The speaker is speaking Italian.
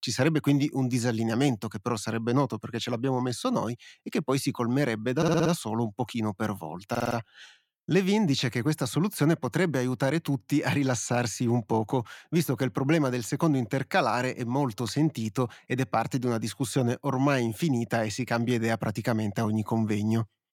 Ci sarebbe quindi un disallineamento, che però sarebbe noto perché ce l'abbiamo messo noi, e che poi si colmerebbe da solo un pochino per volta. Levin dice che questa soluzione potrebbe aiutare tutti a rilassarsi un poco, visto che il problema del secondo intercalare è molto sentito ed è parte di una discussione ormai infinita e si cambia idea praticamente a ogni convegno.